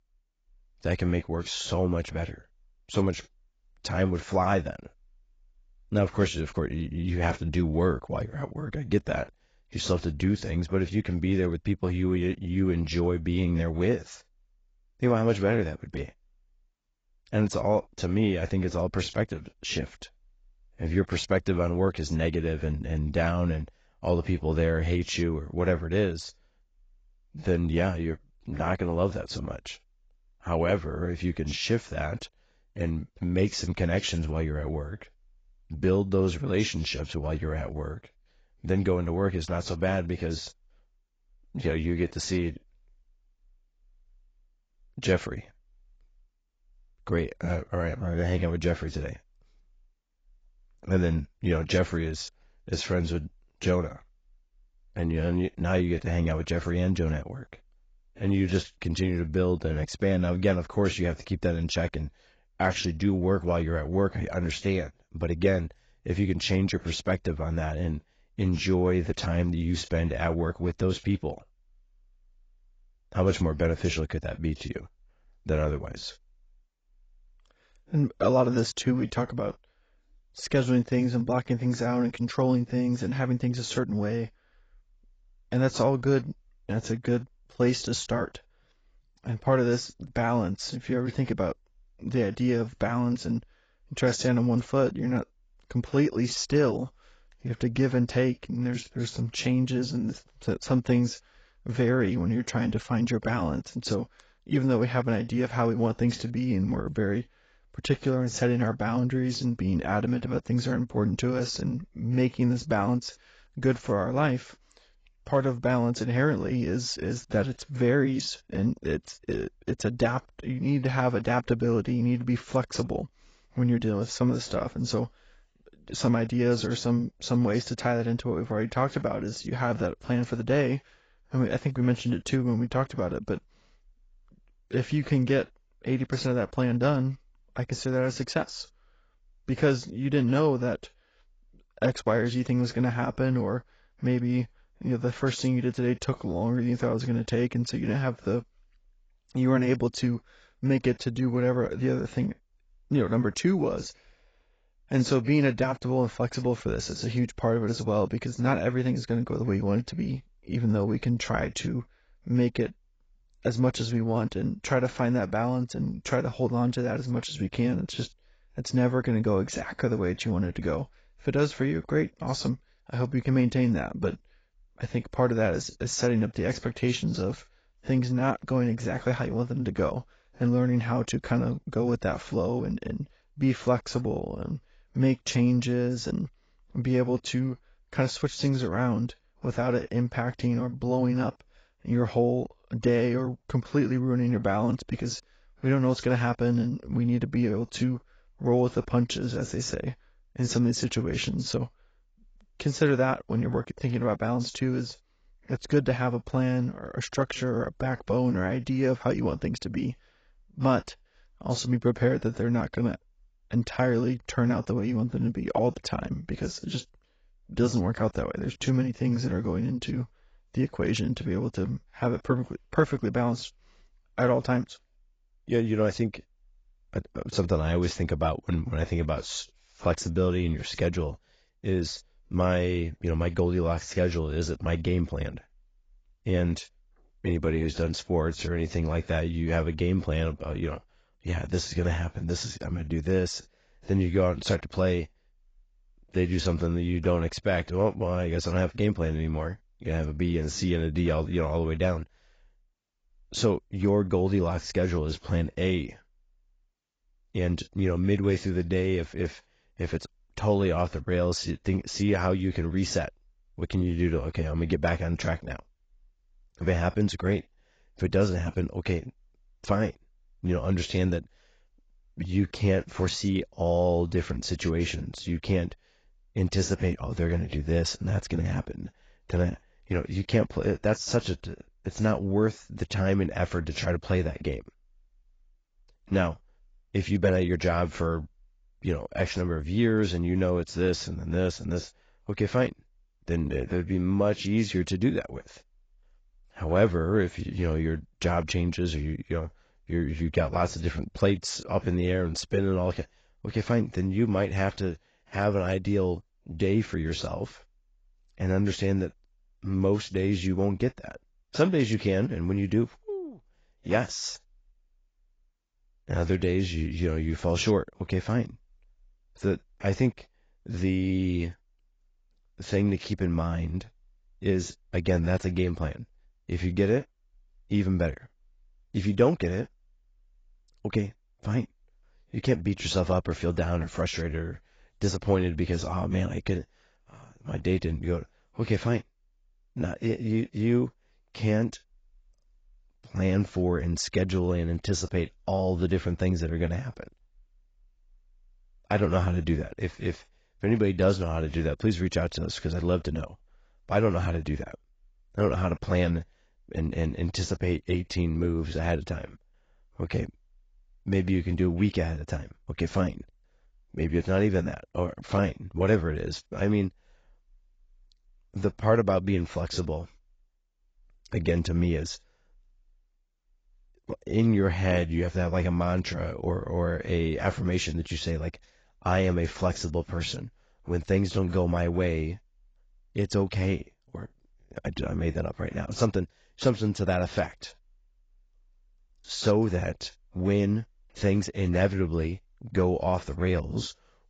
that can make work so much better. So much time would fly then. Now, of course, of course, you have to do work while you are at work. I get that. You still have to do things, but if you can be there with people you you enjoy being there with, think about how much better that would be. And it's all to me. I think it's all perspective shift. If your perspective on work is negative and, and down, and all the people there hate you or whatever it is, then yeah, you are not gonna love that so much. However, if you can shift that and make some connections while you're at work, build those relationships while you're at work, then going to work is not so bad because, you know, you get to see Jeffrey. Great, uh, all right, I'm gonna hang out with Jeffrey today, and then you know Jeffrey is is friends with Jonah, and you know, now you get to hang out with Jeffrey and Jonah at work. And you just continue to build and expand. Now, again, of course, you have to keep that in check and actually do work while you're at work. I understand. But again, if you can change your perspective on that and enjoy the time that you spend at work with those people, how much more beneficial could that be to you than otherwise? And a lot of this, too, we talk about scheduling things and blocking things out and controlling things and having things a certain way. And that's all good. That's a good place to start. And part of this balance, if you ever think about the idea of balance and try to stand on one foot, you're not completely still. You have to give and take and there's there's some changes and this, some things vary when you're trying to find your balance. And so even though we have an idea of how we want things to be and we're very particular in setting our boundaries and being adamant about things that are important to us and making this balance good for our life. Part of balance inherently is is that it varies and it's it, it's adapt. You need to have adaptability. You need to be flexible when you're dealing with some of the stuff. And so, some ideas or some some ways to tie that into what we've already talked about is you have that plan for the day, and we, I think we mentioned it too when we talked about it. But if you can get eighty percent of that plan done, I consider that a success because you didn't know that X, Y, or Z thing was going to happen, or maybe. You know, the first thing you did today took longer than you thought it was going to take. And so you didn't have the, you weren't able to make it to do whatever the other thing, you know, number two was. And so being adaptable and flexible for this is a huge part of it as well, because not everything is going to go the way you want it to be, even though we can try to make it as much as we want and try to find that balance and try to hold on to that as much as we can. It's just, it's never going to go exactly the way that you want it to go. If it does for you, great, awesome. I hope you can maintain that. But, I think part of that is, is setting up the expectations of things not going exactly how you want them to go and learning how to kind of go with that flow and, and be flexible and make changes and be able to kind of switch things around without it impacting or blowing up your whole day or completely ruining your balance because we don't know what's going to happen and we need to be able to roll with the punches, as they say in some of these situations. So, consider that when you're working thinking about balance too is it's good to have a plan or a structure or a backbone or idea of how you want things to be but also be prepared that they're not going to entirely turn out the way you want them to be all the time because it just doesn't work out that way there's too many things that are going into the equation to be able to have it perfectly, perfectly balanced at all times yeah you know i think something i always think about when when i think about flexibility in your schedule is my you know my Goldilocks schedule is it my game plan. and anybody who's done sports or anything like that you have a game plan about you know yeah this is gonna happen this is I'm gonna do this then you go out and start to play they do something that you don't expect well my! Well, I guess I don't have a game plan anymore you're gonna have a B and a C and a d all you know all the way down so your Goldilocks schedule is plan a and you know midway through the day if if, if it's Totally off the rails. See how you can reset. What can you do to, okay, I'm going to get back on track now. If it happens, great. If it doesn't happen, okay, fine. You know, understand that you can't foresee all different situations. You can't anticipate, oh, they're going to do this and that's going to happen. You know, you can't play it. That's such a, it's not worth the time and effort to try to play that game. Now, if you've been at your job for, you know, X number of years, and you know it's this and then this and this. Okay, fine. Then uh, there'd be much easier to do that with. However, if, you know, your job changes or you, you know, you're, you've got lots of different plates up in the air and spinning and all. Okay, fine. Then you might have to have an ideal day for yourself and understand that most days you won't get that. Some days you can. And when you do, woo, yes. And other days, you, you know, you fall short. Okay, fine. So I think the thing to keep in mind is again that's a game plan if you get it even better if you don't get it okay fine you can't beat yourself up or feel down or frustrated or disappointed because oh man I could oh, my date didn't go okay fine not you you can't plan for and schedule and anticipate all the different things that are going to happen I don't know how to do that. If, if if anybody does know how to do that, please reach out to us because I'd love to know. But I don't know how to do that. I don't know how to plan and and anticipate eighteen moves ahead of time. Okay. Maybe you can do a week ahead of time. Okay, fine. Maybe it's not even that. Or fine. Whatever it is. I mean the part about being flexible, again to me is in your head you have to have like a mantra or or a affirmation that you say like i am a flexible person when things don't go my way it's okay or i made that up right now something something to that effect so that when things inevitably go off the rails